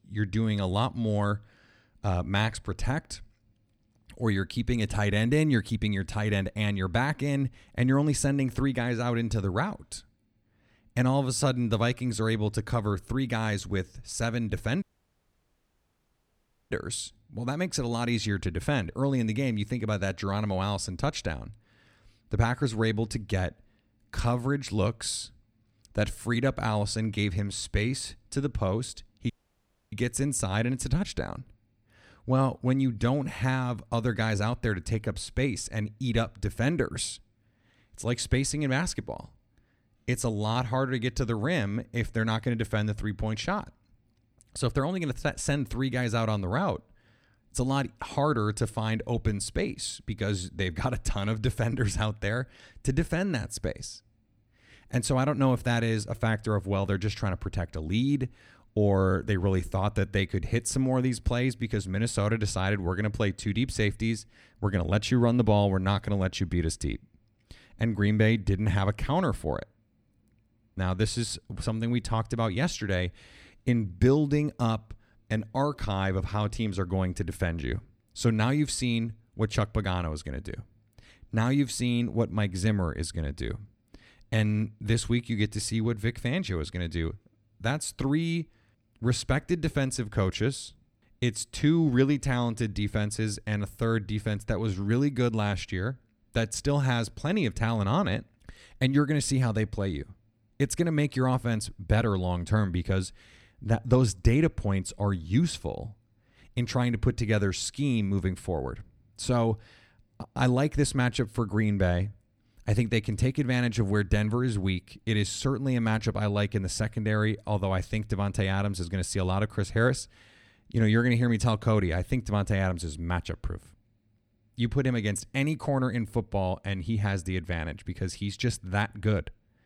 you're doing a lot more uh, max protect, or you're keeping a tight end in. You're keeping your tight end and your back in, and you're only sending three guys out into the route. And all of a sudden, the Vikings are able to cover three guys with seven defenders. Well, that makes it a lot easier to defend. Early in the game, you think about that Geronimo Allison touchdown. The Packers were able to get. Coverage looks that freed up Allison, gave him space to the post. He gets inside and it's a touchdown. Well, when you don't have other guys out there to take up space and eat up defenders, it's like spacing in basketball. It's a lot harder to get to the rim if they're not going to defend the three point shot. So if they're only going to set- send three guys out on the route, it's a lot harder to find open space because they've got a ton of defenders out there to defend that space. And so, I don't know if that is a factor of, well, they're just trying to protect a lead, or they really thought that they could hit some more of these plays because Minnesota decided we're going to play two deep safeties. We're going to let you run the ball. We're not going to let you beat us deep. And Green Bay didn't have a counter for it. Now, this is something we talked about yesterday in building up an archive of how teams are going to defend you. So, now you've seen what Chuck Pagano is going to do, now you've seen what Mike Zimmer is going to do and this week you get to see what Vic Fangio is going to do. That's three respected defensive coaches. It's two really talented defenses and a third defense that was really good last year that still has plenty of talent on it and you're going to see how they play you. It's going to make your offense better long term because that those data points are useful in trying to put together scheme moving forward. So I like this matchup for Green Bay. I think they can take advantage of where Denver is weak. It is certainly a matchup I like in the secondary, although I think Devontae Adams is going to see a lot of Chris Harris. You know, you're going to hear me tell Cody, I think Devontae Adams is matchup proof. You put him against any corner in football and he has the advantage because he's just that good.